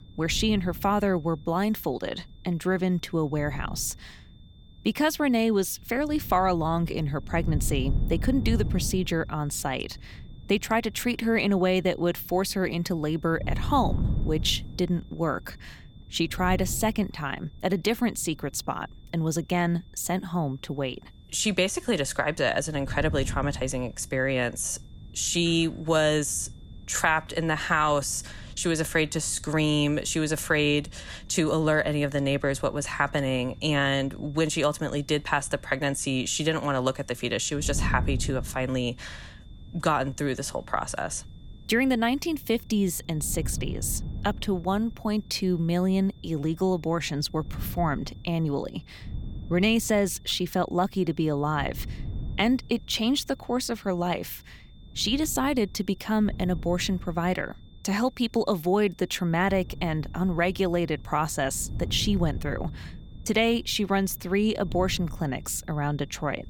where she and her father were blindfolded and driven to a warehouse. Because Renee was fairly far along in her pregnancy, they couldn't do the procedure on site. They tried to treat her in a way that would force her into labor at home, which didn't work. She tried a second time at a different secret spot and was again sent home to wait. She basically described it as an incredibly traumatizing experience. She was trapped in the house. She was afraid to scream. She was afraid to alert any of the neighbors what was happening and when she ultimately did pass the pregnancy, she didn't want to look at the fetus. She was just happy to have finally gotten through this whole process. During the 1950s and 60s, up to 1.2 million illegal abortions were performed annually. Renee says she felt lucky to be alive, and it changed the course of her life. She decided to become an abortion provider to help people avoid the traumatic and unregulated process that she went through. Today, she runs three abortion clinics around Detroit.